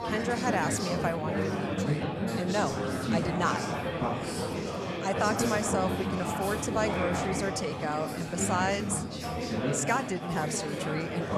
Kendra had asked me if I wanted a meal train, and no, I did not. I thought to myself, we can afford to buy groceries or takeout. And besides, Scott didn't have surgery. And,